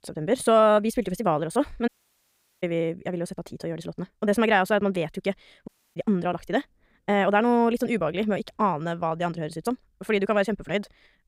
Så vi spilte jo festivaler også, men Fordi vi, jeg ville jo sette av tid til å gjøre disse låtene. Og det som er greia også, er at man vet jo ikke hvor tid de andre har lagt i det. Eh, og det er noe litt sånn ubehagelig med å ikke ane hva de andre høres ut som. Fordi du kan være kjempefornøyd,